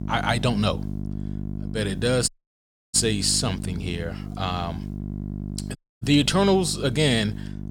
I, I don't know. But it does say something here. Um, the Eternals, again...